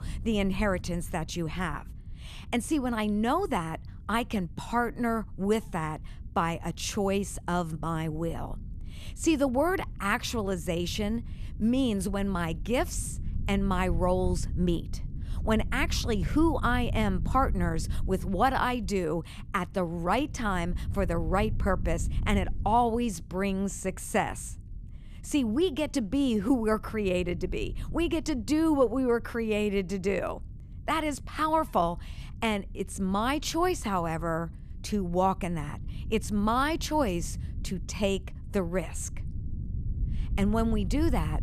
the inheritance that you have. And see, when I know that, I can partner with that by a choice of my will. See, the word actualization means when my gifts and my roles meet, when actually who I am partners with what I do at the right time for the right purpose, and it always brings success. See, we get to be who we're created to be, we get to do what we were created to do that is powerful and it's my choice however to walk in that it's my choice to take the risk and when we do that